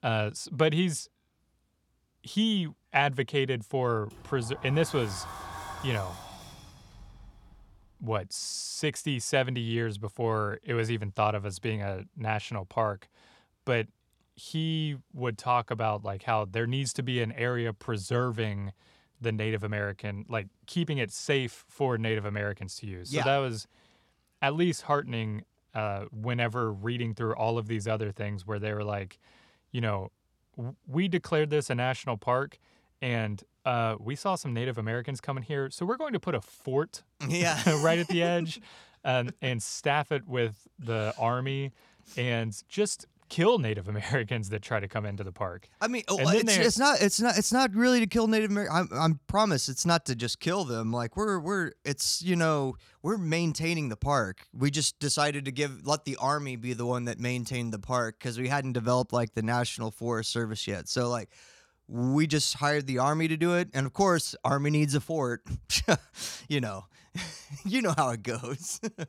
Uh, but he's, he advocated for preserving, and this was, you know, what, 60, 70 years before it was even thought of as being a national park. But he would talk about, like, how there needs to be an area preserving the Native American, like, keeping it safe for Native Americans to use. Yeah. So that was at least heartening uh, whenever reading through all of these other things where they were like, you know, w- we declared this a national park, and uh, we saw some Native Americans coming here, so we're going to put a fort yeah. right at the edge and, and staff it with the Army and just... Kill Native Americans that try to come into the park. I mean, oh, it's, it's not. It's not. It's not really to kill Native Americans. I'm, I'm it's not to just kill them. Like we're we're. It's you know we're maintaining the park. We just decided to give let the army be the one that maintained the park because we hadn't developed like the National Forest Service yet. So like we just hired the army to do it. And of course, army needs a fort. you know, you know how it goes.